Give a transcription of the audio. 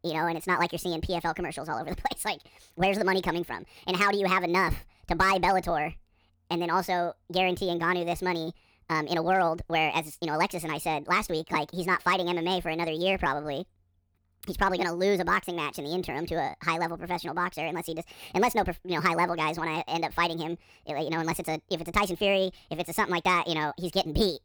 you know, and it's not like you're seeing PFL commercials all over the place. Like, where's the money coming from? And how do you have enough to buy Bellator and then also, guaranteeing ganu this money um, in a world where as you know alexis and i said last week like he's not fighting mma for another year probably he's probably going to lose a boxing match in the interim to a high level professional boxer unless he just dis- unless no you know high level guys want to end up fighting him you know unless it's a if it's a tyson fury if it's a something like that you know he's getting beat